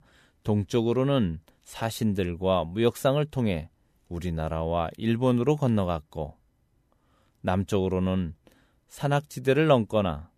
동쪽으로는 사신들과 무역상을 통해 우리나라와 일본으로 건너갔고 남쪽으로는 산악지대를 넘거나